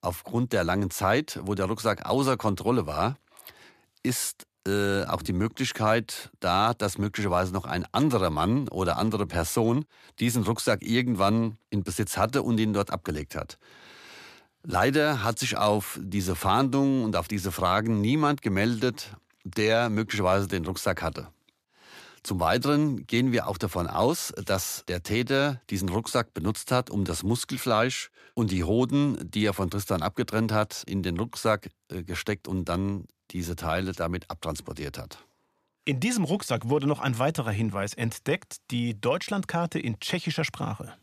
aufgrund der langen Zeit, wo der Rucksack außer Kontrolle war, ist äh, auch die Möglichkeit da, dass möglicherweise noch ein anderer Mann oder andere Person diesen Rucksack irgendwann in Besitz hatte und ihn dort abgelegt hat. Leider hat sich auf diese Fahndung und auf diese Fragen niemand gemeldet, der möglicherweise den Rucksack hatte. Zum Weiteren gehen wir auch davon aus, dass der Täter diesen Rucksack benutzt hat, um das Muskelfleisch und die Hoden, die er von Tristan abgetrennt hat, in den Rucksack gesteckt und dann diese Teile damit abtransportiert hat. In diesem Rucksack wurde noch ein weiterer Hinweis entdeckt: die Deutschlandkarte in tschechischer Sprache.